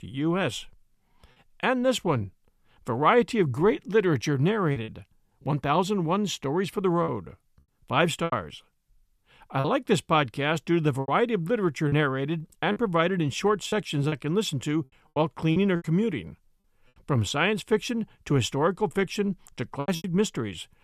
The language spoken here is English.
U.S. And this one Variety of Great Literature Narrated 1001 Stories for the Road. Five stars. I like this podcast due to the variety of literature narrated and provided in short sections I can listen to while cleaning or commuting. From science fiction to historical fiction to classic mysteries,